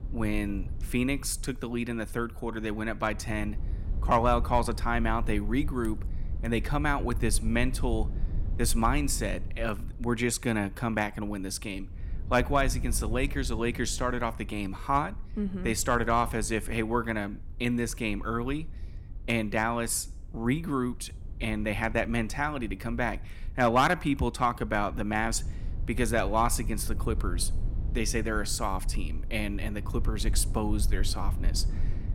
when Phoenix took the lead in the third quarter, they went up by 10. Carlisle calls a timeout. They regroup and they come out with this mental, this mindset of, we're just going to come back and win this game. Likewise against the Lakers, the Lakers started off the game hot. Mm-hmm. They started off as if, hey, we're going to end this game early. And Dallas regrouped and they had that mentality to come back. Now, a lot of people talk about the Mavs because of that loss against the Clippers. They say they're a soft team and, and the Clippers expose their softness.